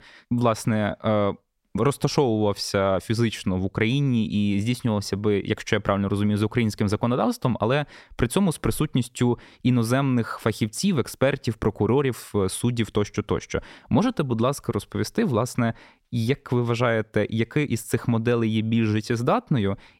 власне. Розташовувався фізично в Україні і здійснювався би, якщо я правильно розумію, з українським законодавством, але при цьому з присутністю іноземних фахівців, експертів, прокурорів, суддів, тощо, тощо можете, будь ласка, розповісти, власне, як ви вважаєте, який із цих моделей є більш життєздатною